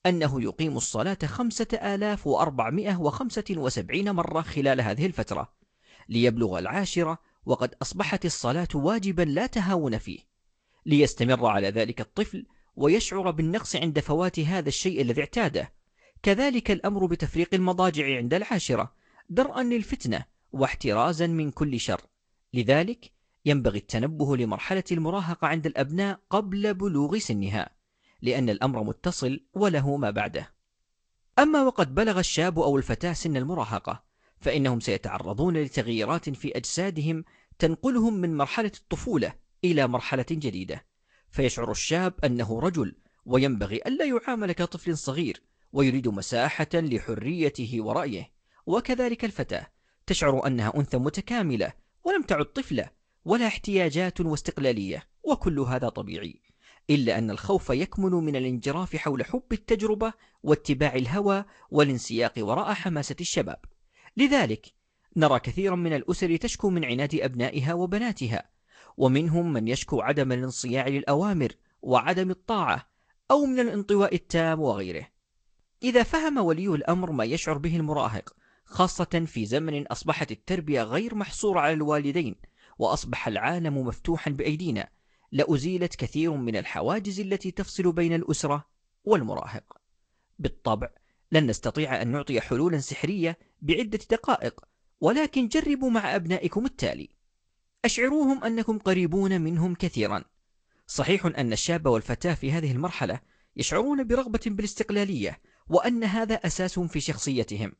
انه يقيم الصلاه خمسه الاف واربعمائه وخمسه وسبعين مره خلال هذه الفتره ليبلغ العاشره وقد اصبحت الصلاه واجبا لا تهاون فيه ليستمر على ذلك الطفل ويشعر بالنقص عند فوات هذا الشيء الذي اعتاده كذلك الأمر بتفريق المضاجع عند العاشرة درءا للفتنة واحترازا من كل شر، لذلك ينبغي التنبه لمرحلة المراهقة عند الأبناء قبل بلوغ سنها، لأن الأمر متصل وله ما بعده. أما وقد بلغ الشاب أو الفتاة سن المراهقة، فإنهم سيتعرضون لتغييرات في أجسادهم تنقلهم من مرحلة الطفولة إلى مرحلة جديدة، فيشعر الشاب أنه رجل وينبغي ألا يعامل كطفل صغير. ويريد مساحه لحريته ورايه وكذلك الفتاه تشعر انها انثى متكامله ولم تعد طفله ولا احتياجات واستقلاليه وكل هذا طبيعي الا ان الخوف يكمن من الانجراف حول حب التجربه واتباع الهوى والانسياق وراء حماسه الشباب لذلك نرى كثيرا من الاسر تشكو من عناد ابنائها وبناتها ومنهم من يشكو عدم الانصياع للاوامر وعدم الطاعه او من الانطواء التام وغيره إذا فهم ولي الأمر ما يشعر به المراهق، خاصة في زمن أصبحت التربية غير محصورة على الوالدين، وأصبح العالم مفتوحا بأيدينا، لأزيلت كثير من الحواجز التي تفصل بين الأسرة والمراهق. بالطبع، لن نستطيع أن نعطي حلولا سحرية بعدة دقائق، ولكن جربوا مع أبنائكم التالي. أشعروهم أنكم قريبون منهم كثيرا. صحيح أن الشاب والفتاة في هذه المرحلة يشعرون برغبة بالاستقلالية وأن هذا أساسهم في شخصيتهم،